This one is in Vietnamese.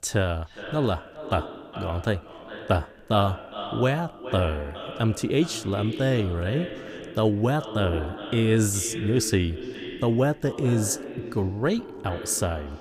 t nó là ta, gọn thôi ta. t weather m t h là m day right the weather is như gì The weather is great outside.